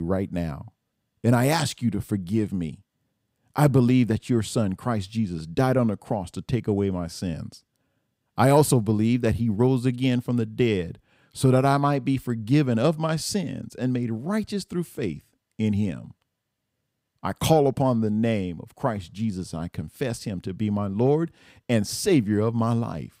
right now, and I ask you to forgive me. I believe that your Son, Christ Jesus, died on the cross to take away my sins. I also believe that he rose again from the dead so that I might be forgiven of my sins and made righteous through faith. In him, I call upon the name of Christ Jesus. I confess him to be my Lord and Savior of my life.